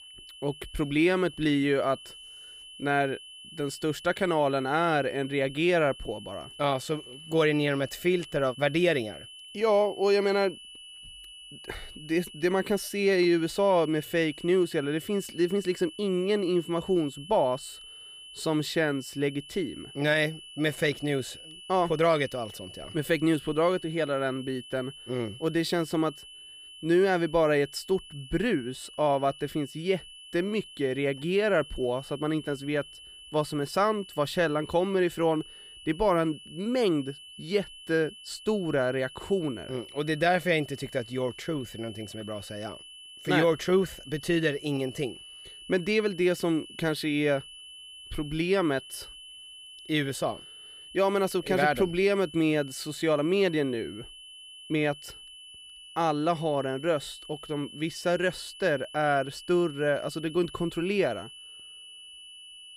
Och problemet blir ju att när den största kanalen är en reagerar på bara Ja, så går det ner med ett filter av värderingar Ja, och jag menar Det, det man kan se i USA med fake news, det finns, det finns liksom ingen informationsbas som känns legitim Nej, med fake news-pådraget ja. och allt sånt ja Med fake news-pådraget och hela den biten, mm. och det känns som att nu är vi bara i ett stort brus av att det finns jättemycket reagerar på, så att man inte ens vet vad som är sant, var källan kommer ifrån, det är bara en mängd jättestora reaktioner mm. och det är därför jag inte tyckte att 'your truth' är någonting som är bra att säga För Nej. 'your truth' betyder ingenting Men det är väl det som kanske är problemet I USA? Ja men alltså kanske problemet med sociala medier nu, med att alla har en röst och de, vissa röster är större, alltså det går inte att kontrollera